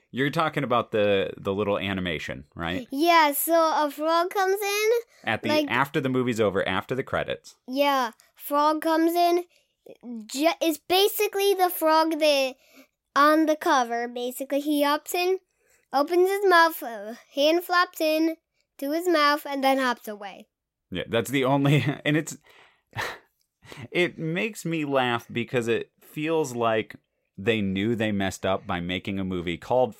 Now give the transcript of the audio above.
you're talking about the the little animation, right? Yeah. So a frog comes in at the like, after the movie's over after the credits. Yeah, frog comes in. It's basically the frog that on the cover basically he hops in, opens his mouth, hand flops in to his mouth, and then hops away. Yeah, that's the only. And it's. It makes me laugh because it feels like they knew they messed up by making a movie called